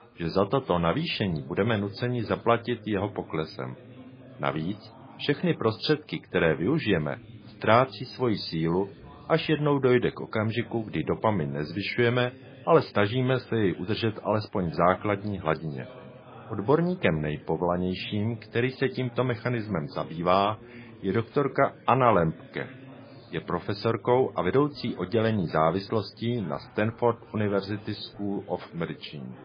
že za tato navýšení budeme nuceni zaplatit jeho poklesem. Navíc všechny prostředky, které využijeme, ztrácí svoji sílu, až jednou dojde k okamžiku, kdy dopamin nezvyšujeme, ale snažíme se jej udržet alespoň v základní hladině. Odborníkem nejpovlanějším, který se tímto mechanismem zabývá, je doktorka Anna Lempke. Je profesorkou a vedoucí oddělení závislostí na Stanford University School of Medicine.